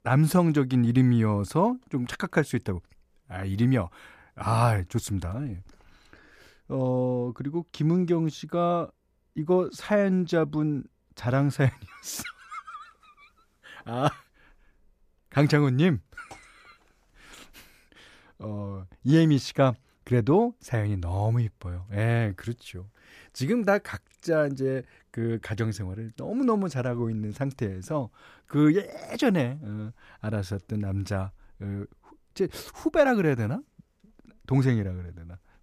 남성적인 이름이어서 좀 착각할 수 있다고. 아 이름이요. 아 좋습니다. 어 그리고 김은경 씨가 이거 사연자분 자랑 사연이었어. 아강창훈님 어, 이애미 씨가 그래도 사연이 너무 예뻐요. 예, 네, 그렇죠. 지금 다 각자 이제 그 가정생활을 너무너무 잘하고 있는 상태에서 그 예전에 어, 알았었던 남자 어, 후배라 그래야 되나? 동생이라 그래야 되나?